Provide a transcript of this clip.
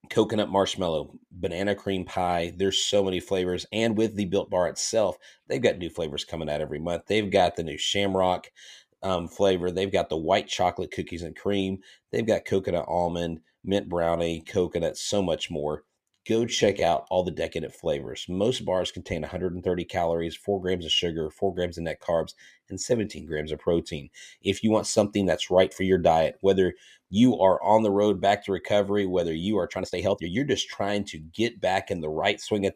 coconut marshmallow, banana cream pie, there's so many flavors. And with the built bar itself, they've got new flavors coming out every month. They've got the new shamrock um, flavor, they've got the white chocolate cookies and cream, they've got coconut almond, mint brownie, coconut, so much more. Go check out all the decadent flavors. Most bars contain 130 calories, four grams of sugar, four grams of net carbs, and 17 grams of protein. If you want something that's right for your diet, whether you are on the road back to recovery, whether you are trying to stay healthy, or you're just trying to get back in the right swing of